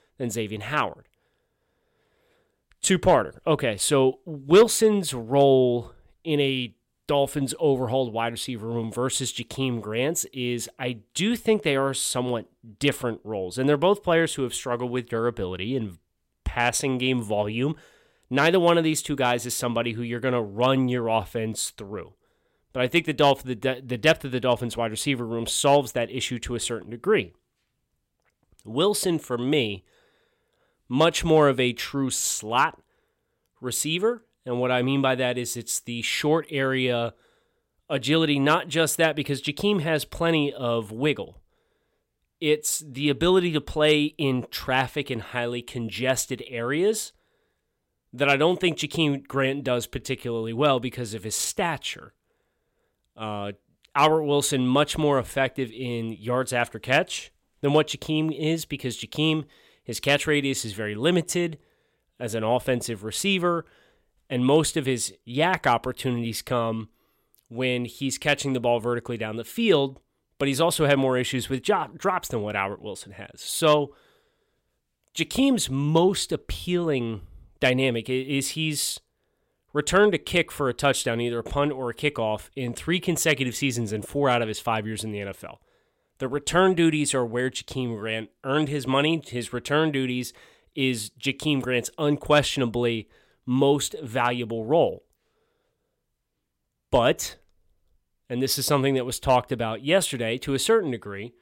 than Xavier Howard. Two parter. Okay, so Wilson's role in a Dolphins overhauled wide receiver room versus Jakeem Grants is, I do think they are somewhat different roles. And they're both players who have struggled with durability and passing game volume. Neither one of these two guys is somebody who you're going to run your offense through. But I think the Dolph- the, de- the depth of the Dolphins wide receiver room solves that issue to a certain degree. Wilson, for me, much more of a true slot receiver, and what I mean by that is it's the short area agility, not just that, because Jakeem has plenty of wiggle. It's the ability to play in traffic and highly congested areas that I don't think Jakeem Grant does particularly well because of his stature. Uh, Albert Wilson much more effective in yards after catch than what Jakeem is because Jakeem, his catch radius is very limited as an offensive receiver. And most of his yak opportunities come when he's catching the ball vertically down the field, but he's also had more issues with jobs, drops than what Albert Wilson has. So Jakeem's most appealing dynamic is he's returned a kick for a touchdown, either a punt or a kickoff, in three consecutive seasons and four out of his five years in the NFL. The return duties are where Jakeem Grant earned his money. His return duties is Jakeem Grant's unquestionably. Most valuable role, but, and this is something that was talked about yesterday to a certain degree.